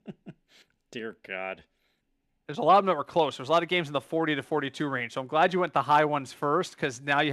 Dear God. There's a lot of them that were close. There's a lot of games in the forty to forty two range. So I'm glad you went the high ones first, because now you